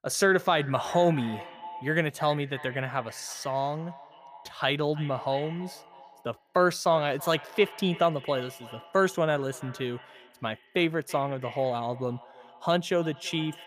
a certified mahomi you're going to tell me that they're going to have a song titled Mahomes. It's the first song. I, it's like 15th on the playlist. is the first one I listened to. It's my favorite song of the whole album. Huncho the Chief,